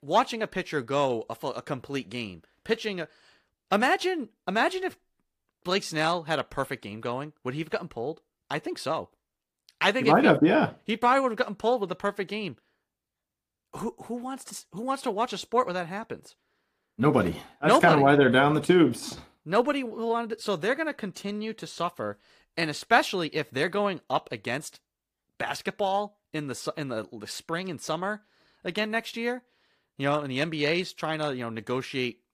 watching a pitcher go a, a complete game, pitching. A, imagine, imagine if Blake Snell had a perfect game going, would he have gotten pulled? I think so. I think he might he, have, Yeah, he probably would have gotten pulled with a perfect game. Who, who wants to who wants to watch a sport where that happens? Nobody. That's kind of why they're down the tubes. Nobody wanted it, so they're going to continue to suffer, and especially if they're going up against basketball in the in the spring and summer again next year, you know. And the NBA is trying to you know negotiate: